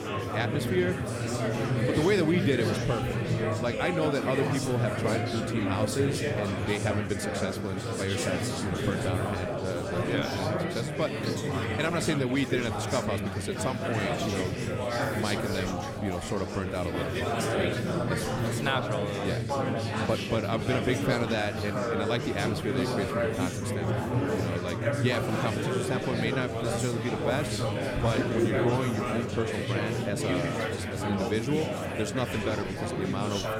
atmosphere but the way that we did it was perfect like i know that other people have tried to do team houses and they haven't been successful and players have you know burnt down and had uh yeah. didn't have successes but and I'm not saying that we did it at the Scuff House because at some point, you know, Mike and them, you know, sort of burnt out a little bit, right? That's that's natural, though, yeah. Like a bit. But but I've been a big fan of that, and and I like the atmosphere that he creates from a content standpoint. You know, like yeah, from a competition standpoint, it may not necessarily be the best. But when you're growing your own personal brand as, a, as, as an individual, there's nothing better because of the amount of